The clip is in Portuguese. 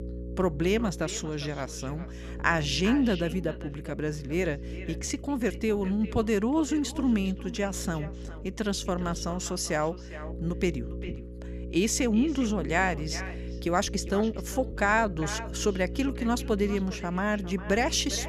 problemas da sua geração, agenda da vida pública brasileira e que se converteu num poderoso instrumento de ação e transformação social no período. Esse é um dos olhares que eu acho que estão focados sobre aquilo que nós poderíamos chamar de brecha